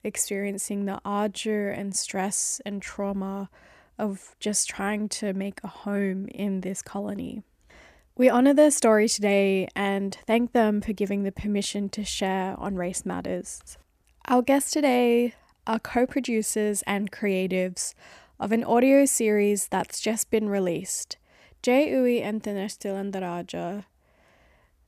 experiencing the ardor and stress and trauma of just trying to make a home in this colony. We honor their story today and thank them for giving the permission to share on Race Matters. Our guests today are co producers and creatives. Of an audio series that's just been released, Jay Ui and Thanesilandaraja.